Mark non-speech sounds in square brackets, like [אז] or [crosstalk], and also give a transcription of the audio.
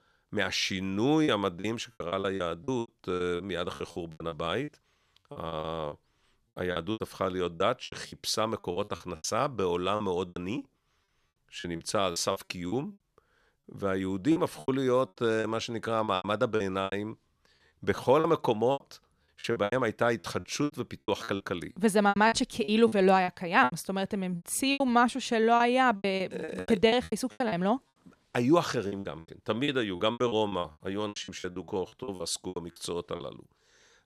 מהשינוי המדהים שקרה ליהדות מיד אחרי חורבן הבית. היהדות הפכה להיות דת שחיפשה מקורות הכנסה בעולם מאוד עני, שנמצא על סף קיום. והיהודים הפכו להיות, מה שנקרא, מעמד הביניים, בכל המקומות שבהם הייתה התחדשות ופיתוח כלכלי. וזה מעמד שכאילו ולא היה קיים? זאת אומרת, הם המציאו משהו שלא היה ב- [אז] כדרך העיסוק שלהם, לא? היו אחרים גם כן, תמיד היו. גם ברומא היו אנשים שידעו כוח טוב ועסקו במקצועות הללו.